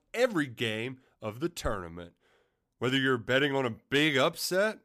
every game of the tournament whether you're betting on a big upset